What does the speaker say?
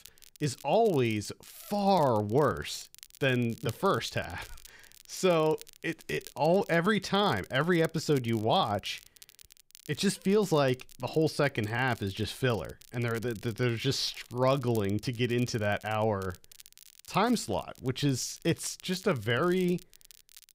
is always far worse than the first half. So it it all every time every episode you watch it just feels like the whole second half is just filler and they're they're just struggling to get into that hour time slot which is it's just a very